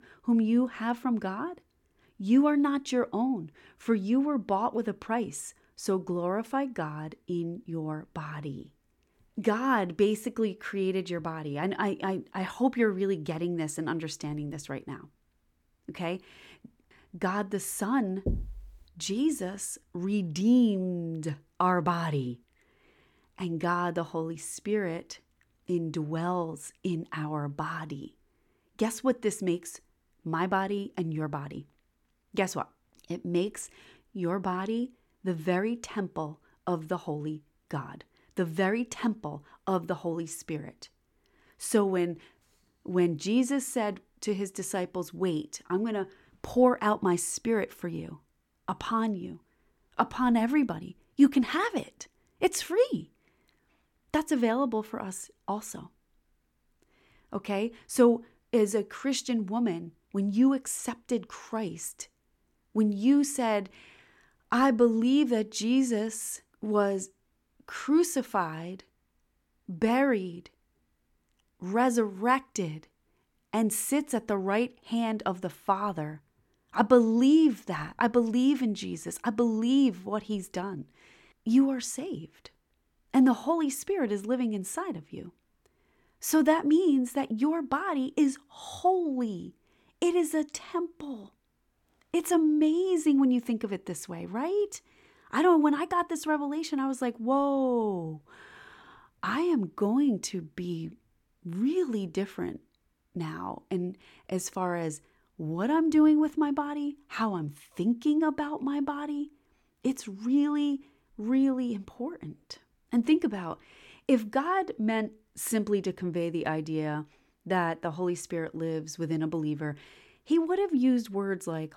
whom you have from God? You are not your own, for you were bought with a price. So glorify God in your body. God basically created your body. And I I, I hope you're really getting this and understanding this right now. Okay? God, the Son. Jesus redeemed our body and God the Holy Spirit indwells in our body. Guess what this makes my body and your body? Guess what? It makes your body the very temple of the Holy God, the very temple of the Holy Spirit. So when, when Jesus said to his disciples, Wait, I'm going to pour out my spirit for you. Upon you, upon everybody. You can have it. It's free. That's available for us also. Okay? So, as a Christian woman, when you accepted Christ, when you said, I believe that Jesus was crucified, buried, resurrected, and sits at the right hand of the Father. I believe that. I believe in Jesus. I believe what he's done. You are saved. And the Holy Spirit is living inside of you. So that means that your body is holy. It is a temple. It's amazing when you think of it this way, right? I don't when I got this revelation, I was like, "Whoa. I am going to be really different now." And as far as what I'm doing with my body, how I'm thinking about my body, it's really, really important. And think about if God meant simply to convey the idea that the Holy Spirit lives within a believer, He would have used words like